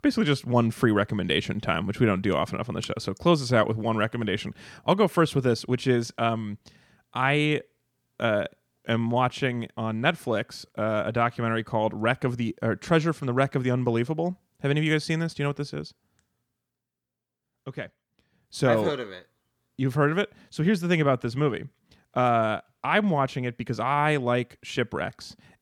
Basically, just one free recommendation time, which we don't do often enough on the show. So close this out with one recommendation. I'll go first with this, which is, um, I, uh, am watching on Netflix uh, a documentary called Wreck of the or Treasure from the Wreck of the Unbelievable. Have any of you guys seen this? Do you know what this is? Okay, so... I've heard of it. You've heard of it? So here's the thing about this movie. Uh, I'm watching it because I like shipwrecks,